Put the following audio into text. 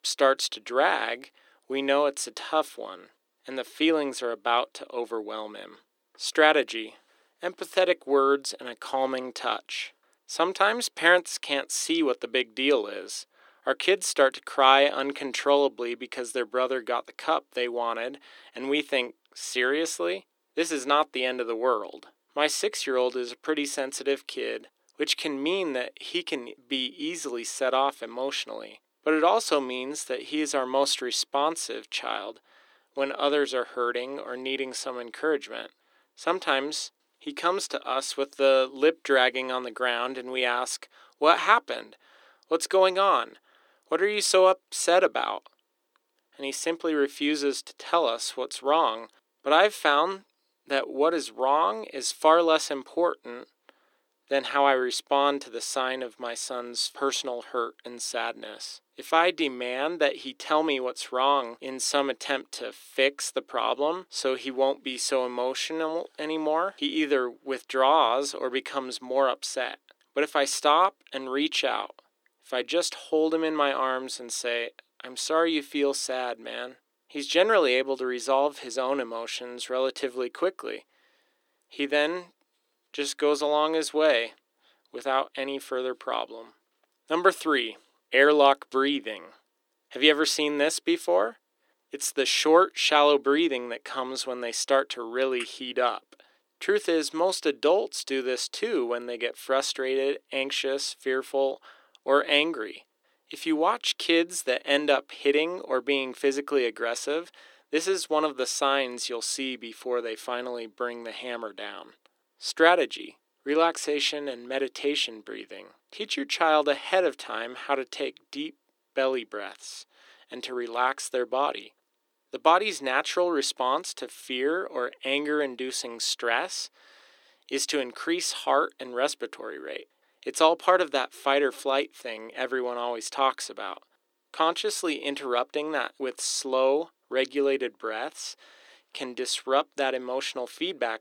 starts to drag, we know it's a tough one and the feelings are about to overwhelm him. Strategy Empathetic words and a calming touch. Sometimes parents can't see what the big deal is. Our kids start to cry uncontrollably because their brother got the cup they wanted, and we think, seriously? This is not the end of the world. My six year old is a pretty sensitive kid, which can mean that he can be easily set off emotionally. But it also means that he is our most responsive child when others are hurting or needing some encouragement. Sometimes he comes to us with the lip dragging on the ground and we ask, What happened? What's going on? What are you so upset about? And he simply refuses to tell us what's wrong. But I've found that what is wrong is far less important. Than how I respond to the sign of my son's personal hurt and sadness. If I demand that he tell me what's wrong in some attempt to fix the problem so he won't be so emotional anymore, he either withdraws or becomes more upset. But if I stop and reach out, if I just hold him in my arms and say, I'm sorry you feel sad, man, he's generally able to resolve his own emotions relatively quickly. He then just goes along his way without any further problem. Number three, airlock breathing. Have you ever seen this before? It's the short, shallow breathing that comes when they start to really heat up. Truth is, most adults do this too when they get frustrated, anxious, fearful, or angry. If you watch kids that end up hitting or being physically aggressive, this is one of the signs you'll see before they finally bring the hammer down. Strategy, relaxation, and meditation breathing. Teach your child ahead of time how to take deep belly breaths and to relax their body. The body's natural response to fear or anger inducing stress is to increase heart and respiratory rate. It's all part of that fight or flight thing everyone always talks about. Consciously interrupting that with slow, regulated breaths can disrupt that emotional